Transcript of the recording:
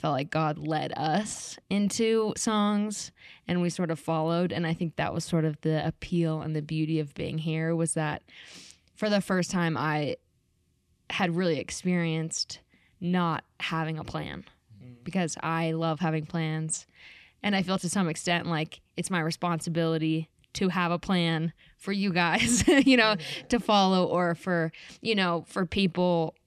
like God led us into songs, and we sort of followed. And I think that was sort of the appeal and the beauty of being here was that for the first time, I had really experienced not having a plan because i love having plans and i feel to some extent like it's my responsibility to have a plan for you guys you know to follow or for you know for people